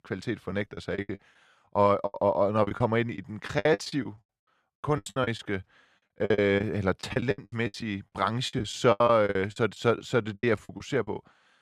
kvalitet fornægter sig ikke. Og, og, og, og når vi kommer ind i den kreative, kunstneriske øh, eller talentmæssige branche, så, øh, så, så, så er det det, jeg fokuserer på.